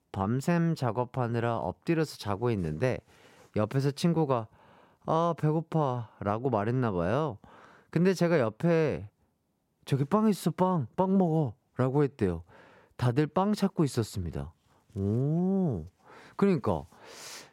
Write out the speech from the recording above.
밤샘 작업하느라 엎드려서 자고 있는데, 옆에서 친구가, 아, 배고파. 라고 말했나봐요. 근데 제가 옆에, 저기 빵 있어, 빵. 빵 먹어. 라고 했대요. 다들 빵 찾고 있었습니다. 오, 그러니까